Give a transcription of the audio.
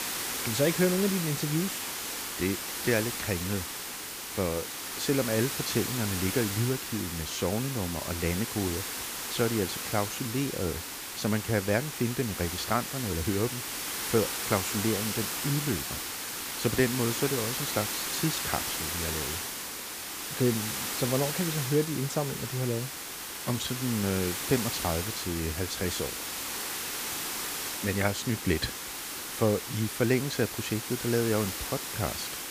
Skal vi så ikke høre nogle af dine interviews? Det, det er lidt kringlet, for selvom alle fortællingerne ligger i lydarkivet med sovnenummer og landekoder, så er de altså klausuleret, så man kan hverken finde dem i registranterne eller høre dem, før klausuleringen den udløber. Så på den måde, så er det også en slags tidskapsel, vi har lavet. Okay, så hvornår kan vi så høre de indsamlinger, du har lavet? Om sådan øh, 35 til 50 år. Men jeg har snydt lidt. For i forlængelse af projektet, der lavede jeg jo en podcast,